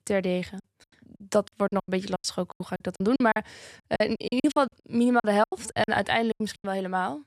terdege. Dat wordt nog een beetje lastig ook, hoe ga ik dat dan doen? Maar uh, in ieder geval minimaal de helft en uiteindelijk misschien wel helemaal.